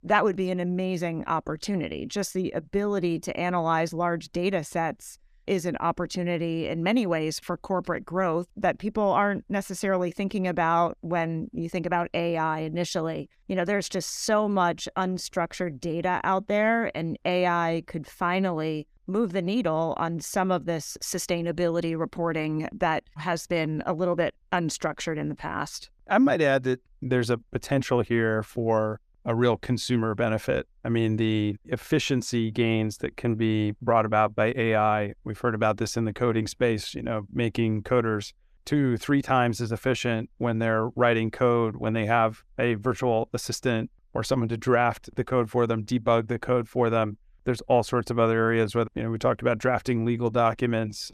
that would be an amazing opportunity. Just the ability to analyze large data sets. Is an opportunity in many ways for corporate growth that people aren't necessarily thinking about when you think about AI initially. You know, there's just so much unstructured data out there, and AI could finally move the needle on some of this sustainability reporting that has been a little bit unstructured in the past. I might add that there's a potential here for a real consumer benefit i mean the efficiency gains that can be brought about by ai we've heard about this in the coding space you know making coders 2 3 times as efficient when they're writing code when they have a virtual assistant or someone to draft the code for them debug the code for them there's all sorts of other areas whether you know we talked about drafting legal documents